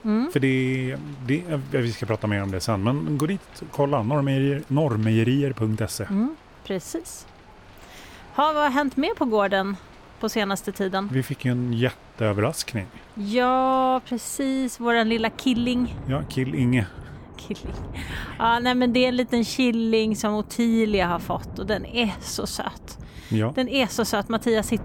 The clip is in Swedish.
För det, det Vi ska prata mer om det sen, men gå dit och kolla. normerier.se. Mm, precis. Har vad har hänt med på gården på senaste tiden? Vi fick en jätteöverraskning. Ja, precis. Vår lilla killing. Ja, killing. Ah, nej, men Det är en liten killing som Ottilia har fått och den är så söt. Ja. Den är så söt. Mattias